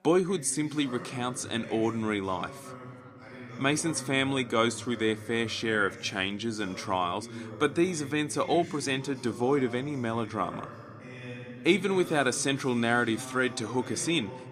boyhood simply recounts an ordinary life. Mason's family goes through their fair share of changes and trials, but these events are all presented devoid of any melodrama. Even without a central narrative thread to hook us in,